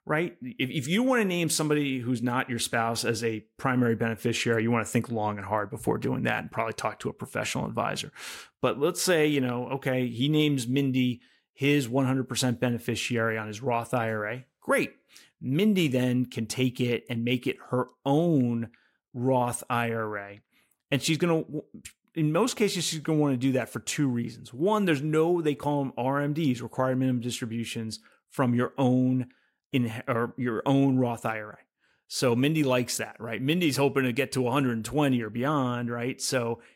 Right. If you want to name somebody who's not your spouse as a primary beneficiary, you want to think long and hard before doing that and probably talk to a professional advisor. But let's say, you know, okay, he names Mindy his 100% beneficiary on his Roth IRA. Great. Mindy then can take it and make it her own Roth IRA. And she's going to, in most cases, she's going to want to do that for two reasons. One, there's no, they call them RMDs, required minimum distributions from your own in or your own Roth IRA. So Mindy likes that, right? Mindy's hoping to get to 120 or beyond, right? So